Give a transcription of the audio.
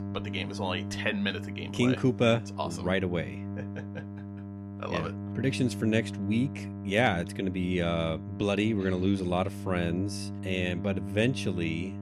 but the game is only 10 minutes of gameplay. King play. Koopa it's awesome. right away. I love it. Yeah. Predictions for next week. Yeah, it's gonna be uh, bloody. We're gonna lose a lot of friends, and but eventually